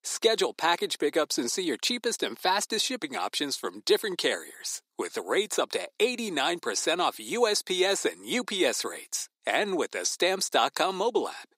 Schedule package pickups and see your cheapest and fastest shipping options from different carriers. With rates up to 89% off USPS and UPS rates. And with the Stamps.com mobile app,